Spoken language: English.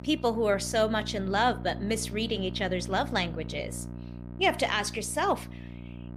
people who are so much in love, but misreading each other's love languages, you have to ask yourself,